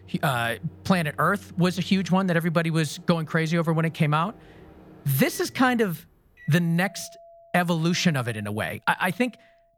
uh, Planet Earth was a huge one that everybody was going crazy over when it came out. This is kind of the next evolution of it, in a way. I, I think